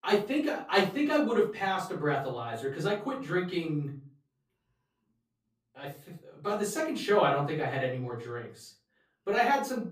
I think I, I think I would have passed a breathalyzer because I quit drinking. I th- By the second show, I don't think I had any more drinks, but I had some